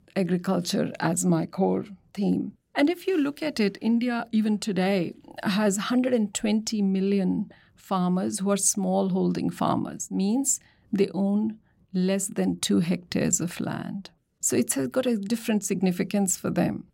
agriculture as my core theme and if you look at it india even today has 120 million farmers who are small holding farmers means they own less than 2 hectares of land so it's got a different significance for them